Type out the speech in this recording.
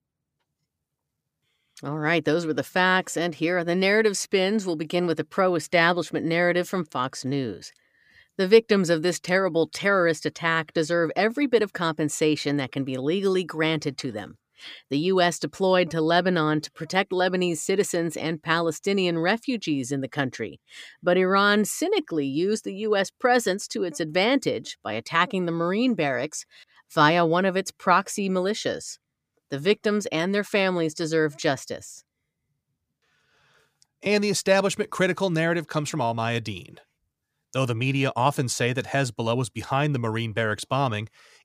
All right, those were the facts. And here are the narrative spins. We'll begin with a pro establishment narrative from Fox News. The victims of this terrible terrorist attack deserve every bit of compensation that can be legally granted to them the us deployed to lebanon to protect lebanese citizens and palestinian refugees in the country but iran cynically used the us presence to its advantage by attacking the marine barracks via one of its proxy militias the victims and their families deserve justice and the establishment critical narrative comes from almayadeen Though the media often say that Hezbollah was behind the Marine Barracks bombing,